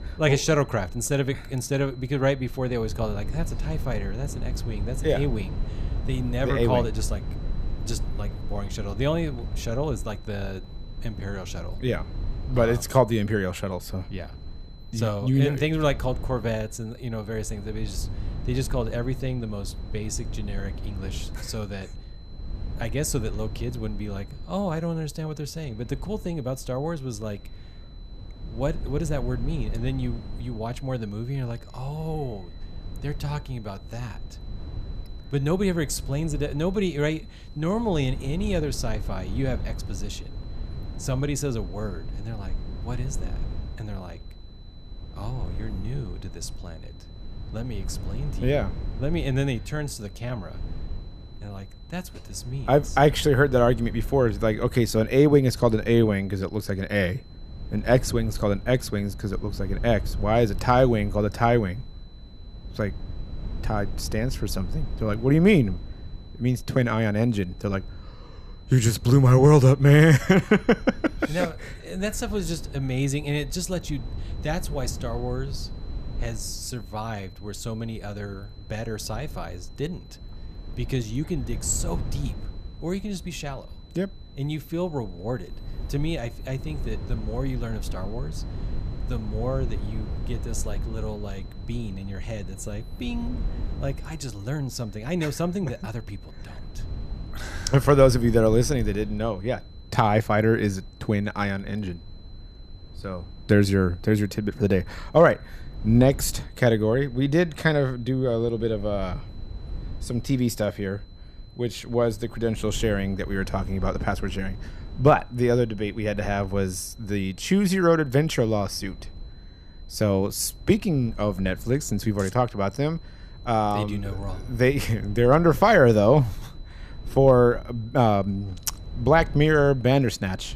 like well, a shuttlecraft. instead of it, instead of because right before they always called it like that's a tie fighter, that's an X Wing, that's an yeah. A-wing. They never the A-wing. called it just like just like a boring shuttle. The only shuttle is like the Imperial Shuttle. Yeah. But um, it's called the Imperial Shuttle, so Yeah. So, so you, you know, and things were like called Corvettes and you know various things. They just they just called everything the most basic generic English so that I guess so that low kids wouldn't be like, "Oh, I don't understand what they're saying." But the cool thing about Star Wars was like, "What what does that word mean?" And then you you watch more of the movie and you're like, "Oh, they're talking about that." But nobody ever explains it. Nobody, right? Normally in any other sci-fi, you have exposition. Somebody says a word and they're like, "What is that?" And they're like, "Oh, you're new to this planet." Let me explain to you. Yeah. Let me. And then he turns to the camera and, like, that's what this means. I've I actually heard that argument before. It's like, okay, so an A wing is called an A wing because it looks like an A. An X wing is called an X wing because it looks like an X. Why is a tie wing called a tie wing? It's like, tie stands for something. They're like, what do you mean? It means twin ion engine. They're like, you just blew my world up, man. now, and that stuff was just amazing. And it just lets you, that's why Star Wars. Has survived where so many other better sci-fi's didn't, because you can dig so deep, or you can just be shallow. Yep. And you feel rewarded. To me, I, f- I think that the more you learn of Star Wars, the more that you get this like little like bean in your head that's like bing, like I just learned something. I know something that other people don't. And for those of you that are listening, that didn't know, yeah, Tie Fighter is a twin ion engine. So there's your there's your tidbit for the day. All right. Next category, we did kind of do a little bit of uh, some TV stuff here, which was the credential sharing that we were talking about, the password sharing. But the other debate we had to have was the Choose Your Own Adventure lawsuit. So speaking of Netflix, since we've already talked about them, um, they do no wrong. They they're under fire though for um, Black Mirror Bandersnatch,